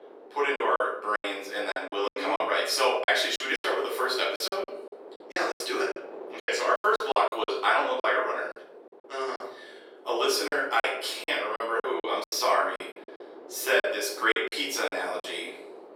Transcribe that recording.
put into our brains, and then will it mm-hmm. come out right? So, actually, should we just start with the first episode? Yeah, let's do it. Okay, so our first block was I don't look like a runner. huh. A listener I can't remember who I'm sorry said this great pizza analogy,